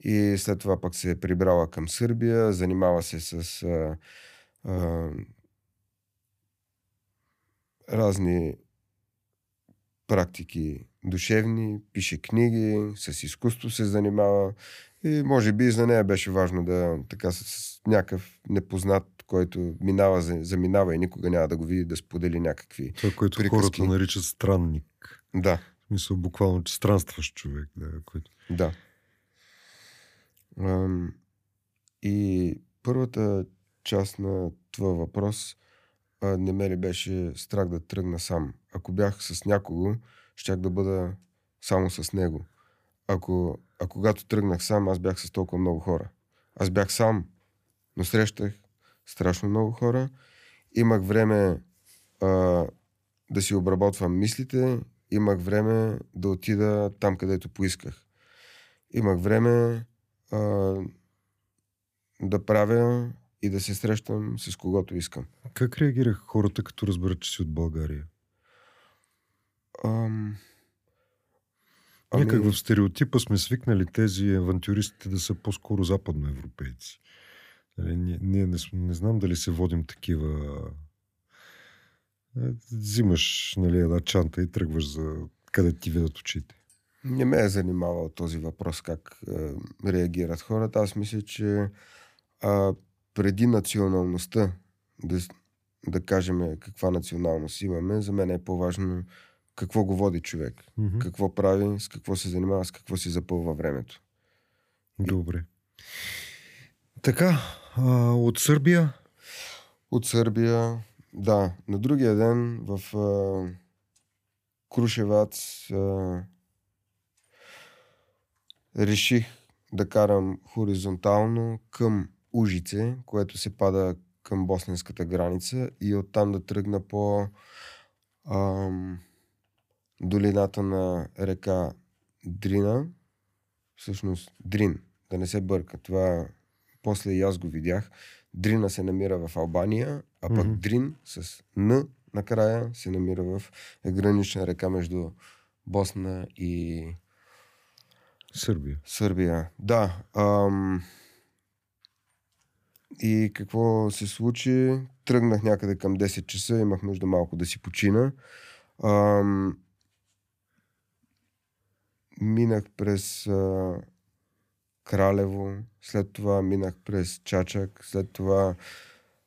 и след това пък се е прибрала към Сърбия, занимава се с а, а, разни практики душевни, пише книги, с изкуство се занимава. И може би за нея беше важно да така с някакъв непознат, който минава, заминава и никога няма да го види да сподели някакви който Това, което приказки. хората наричат странник. Да. смисъл буквално, че странстващ човек. Да. Да. И първата част на това въпрос не ме ли беше страх да тръгна сам? Ако бях с някого, щях да бъда само с него. Ако а когато тръгнах сам, аз бях с толкова много хора. Аз бях сам, но срещах страшно много хора. Имах време а, да си обработвам мислите, имах време да отида там, където поисках. Имах време а, да правя и да се срещам с когото искам. Как реагирах хората, като разберат, че си от България? Ам... А никак в стереотипа сме свикнали тези авантюристите да са по-скоро западноевропейци. Ние, не, не, не знам дали се водим такива... Взимаш нали, една чанта и тръгваш за къде ти видят очите. Не ме е занимавал този въпрос как реагират хората. Аз мисля, че а преди националността да, да кажем каква националност имаме, за мен е по-важно какво го води човек, mm-hmm. какво прави, с какво се занимава, с какво си запълва времето. Добре. И... Така, а, от Сърбия? От Сърбия, да. На другия ден в а... Крушевац а... реших да карам хоризонтално към Ужице, което се пада към босненската граница и оттам да тръгна по а... Долината на река Дрина, всъщност Дрин, да не се бърка. Това после и аз го видях. Дрина се намира в Албания, а пък mm-hmm. Дрин с Н накрая се намира в гранична река между Босна и Сърбия. Сърбия. Да. Ам... И какво се случи? Тръгнах някъде към 10 часа, имах нужда малко да си почина. Ам минах през а, Кралево, след това минах през Чачак, след това